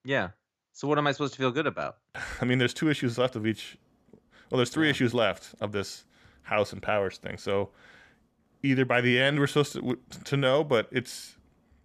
Yeah. So what am I supposed to feel good about? I mean, there's two issues left of each. Well, there's three yeah. issues left of this house and powers thing. So either by the end we're supposed to, to know but it's